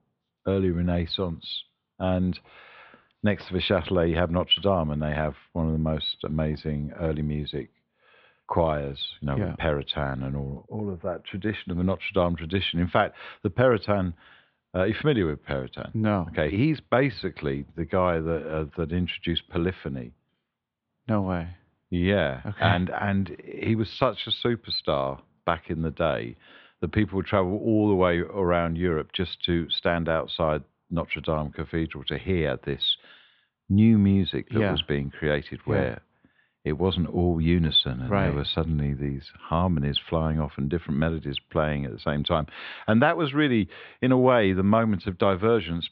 early Renaissance. And next to the Chatelet you have Notre Dame and they have one of the most amazing early music choirs you know yeah. peritan and all all of that tradition of the notre dame tradition in fact the peritan uh, are you familiar with peritan no okay he's basically the guy that uh, that introduced polyphony no way yeah okay. and and he was such a superstar back in the day that people would travel all the way around europe just to stand outside notre dame cathedral to hear this new music that yeah. was being created where yeah. It wasn't all unison, and right. there were suddenly these harmonies flying off, and different melodies playing at the same time, and that was really, in a way, the moment of divergence